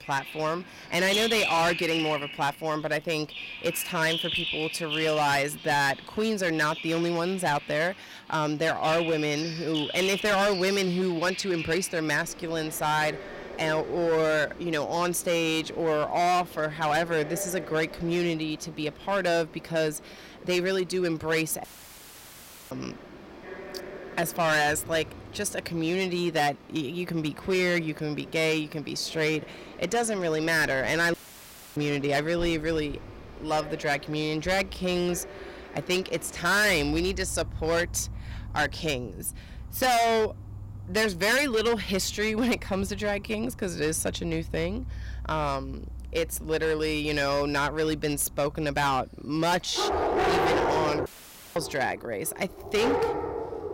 and I know they are getting more of a platform but I think it's time for people to realize that queens are not the only ones out there. Um, there are women who and if there are women who want to embrace their masculine side or you know on stage or off or however this is a great community to be a part of because they really do embrace Um as far as like just a community that y- you can be queer, you can be gay, you can be straight, it doesn't really matter. And I community. I really, really love the drag community. And Drag Kings, I think it's time. We need to support our kings. So there's very little history when it comes to Drag Kings because it is such a new thing. Um, it's literally, you know, not really been spoken about much, even on RuPaul's drag race. I think.